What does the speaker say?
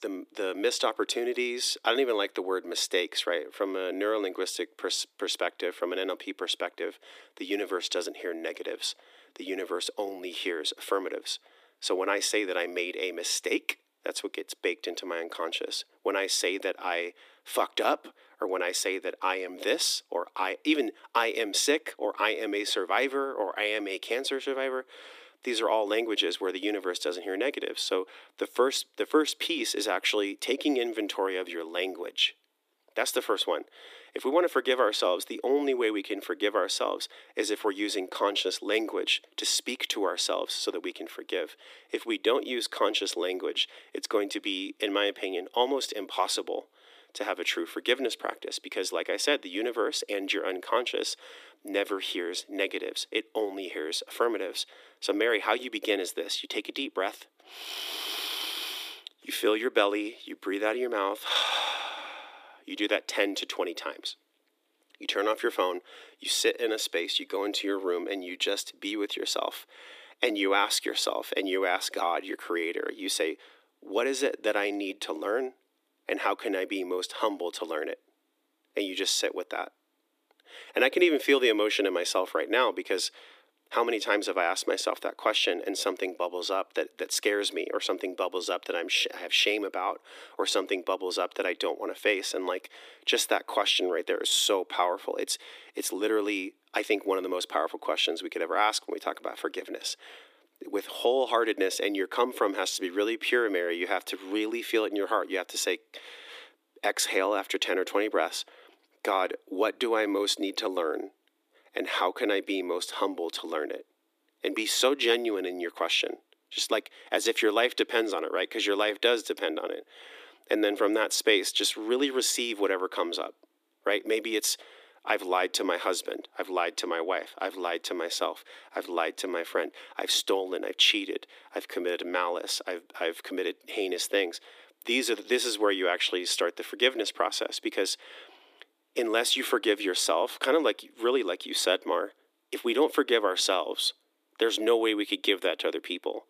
the missed opportunities i don't even like the word mistakes right from a neurolinguistic pers- perspective from an nlp perspective the universe doesn't hear negatives the universe only hears affirmatives so when i say that i made a mistake that's what gets baked into my unconscious when i say that i fucked up or when i say that i am this or i even i am sick or i am a survivor or i am a cancer survivor these are all languages where the universe doesn't hear negatives. So, the first the first piece is actually taking inventory of your language. That's the first one. If we want to forgive ourselves, the only way we can forgive ourselves is if we're using conscious language to speak to ourselves so that we can forgive. If we don't use conscious language, it's going to be in my opinion almost impossible to have a true forgiveness practice because like I said, the universe and your unconscious never hears negatives. It only hears affirmatives. So, Mary, how you begin is this you take a deep breath, you feel your belly, you breathe out of your mouth, you do that 10 to 20 times. You turn off your phone, you sit in a space, you go into your room, and you just be with yourself. And you ask yourself, and you ask God, your creator, you say, What is it that I need to learn? And how can I be most humble to learn it? And you just sit with that. And I can even feel the emotion in myself right now because. How many times have I asked myself that question, and something bubbles up that that scares me, or something bubbles up that I'm sh- i have shame about, or something bubbles up that I don't want to face? And like, just that question right there is so powerful. It's it's literally, I think, one of the most powerful questions we could ever ask when we talk about forgiveness with wholeheartedness. And your come from has to be really pure, Mary. You have to really feel it in your heart. You have to say, exhale after ten or twenty breaths. God, what do I most need to learn? and how can I be most humble to learn it? And be so genuine in your question, just like as if your life depends on it, right? Cause your life does depend on it. And then from that space, just really receive whatever comes up, right? Maybe it's, I've lied to my husband, I've lied to my wife, I've lied to myself, I've lied to my friend, I've stolen, I've cheated, I've committed malice, I've, I've committed heinous things. These are, this is where you actually start the forgiveness process because Unless you forgive yourself, kind of like really like you said, Mar. If we don't forgive ourselves, there's no way we could give that to other people